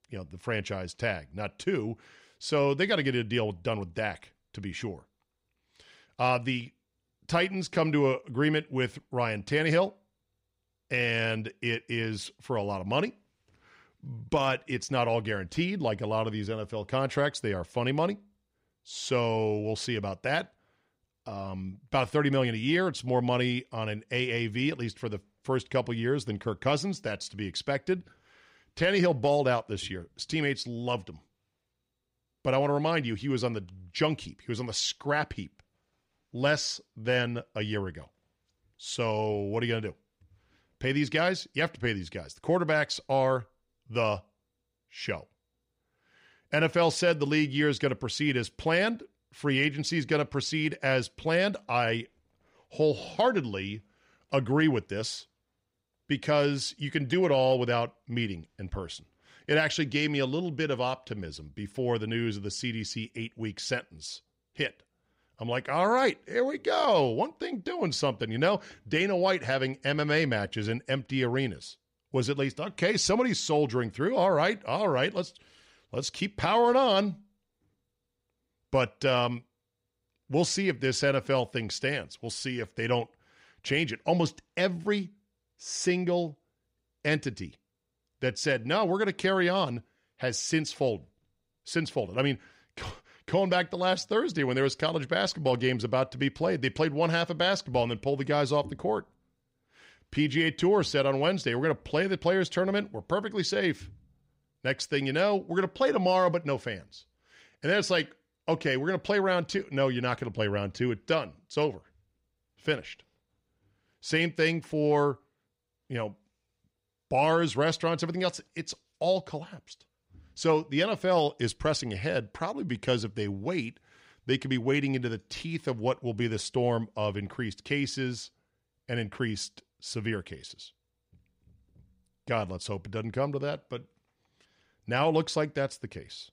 you know the franchise tag, not two. So they got to get a deal with, done with Dak, to be sure. Uh the Titans come to an agreement with Ryan Tannehill, and it is for a lot of money. But it's not all guaranteed, like a lot of these NFL contracts. They are funny money, so we'll see about that. Um, about thirty million a year. It's more money on an AAV at least for the first couple of years than Kirk Cousins. That's to be expected. Tannehill balled out this year. His teammates loved him, but I want to remind you he was on the junk heap. He was on the scrap heap less than a year ago. So what are you going to do? Pay these guys? You have to pay these guys. The quarterbacks are. The show. NFL said the league year is going to proceed as planned. Free agency is going to proceed as planned. I wholeheartedly agree with this because you can do it all without meeting in person. It actually gave me a little bit of optimism before the news of the CDC eight week sentence hit. I'm like, all right, here we go. One thing doing something, you know? Dana White having MMA matches in empty arenas was at least okay somebody's soldiering through all right all right let's let's keep powering on but um we'll see if this nfl thing stands we'll see if they don't change it almost every single entity that said no we're going to carry on has since folded since folded i mean co- going back to last thursday when there was college basketball games about to be played they played one half of basketball and then pulled the guys off the court pga tour set on wednesday we're going to play the players tournament we're perfectly safe next thing you know we're going to play tomorrow but no fans and then it's like okay we're going to play round two no you're not going to play round two it's done it's over finished same thing for you know bars restaurants everything else it's all collapsed so the nfl is pressing ahead probably because if they wait they could be waiting into the teeth of what will be the storm of increased cases and increased Severe cases. God, let's hope it doesn't come to that, but now it looks like that's the case.